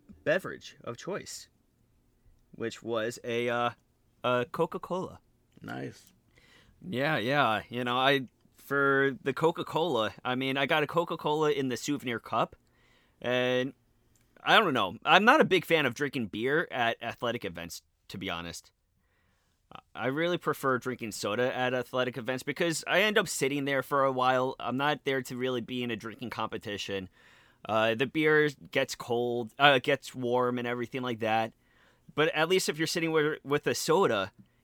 beverage of choice which was a uh a coca-cola nice yeah yeah you know i for the coca-cola i mean i got a coca-cola in the souvenir cup and i don't know i'm not a big fan of drinking beer at athletic events to be honest i really prefer drinking soda at athletic events because i end up sitting there for a while i'm not there to really be in a drinking competition uh, the beer gets cold it uh, gets warm and everything like that but at least if you're sitting with, with a soda